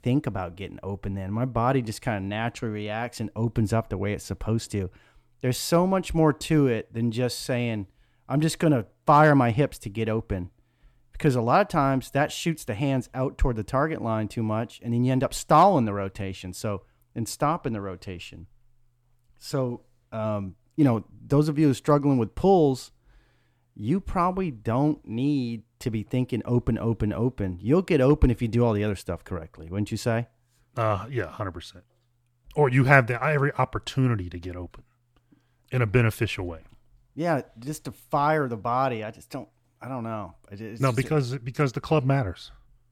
think about getting open then. My body just kind of naturally reacts and opens up the way it's supposed to. There's so much more to it than just saying I'm just gonna fire my hips to get open, because a lot of times that shoots the hands out toward the target line too much, and then you end up stalling the rotation. So and stop in the rotation. So um, you know, those of you who are struggling with pulls, you probably don't need to be thinking open, open, open. You'll get open if you do all the other stuff correctly, wouldn't you say? Uh yeah, hundred percent. Or you have the every opportunity to get open in a beneficial way. Yeah, just to fire the body. I just don't. I don't know. I just, no, just, because it, because the club matters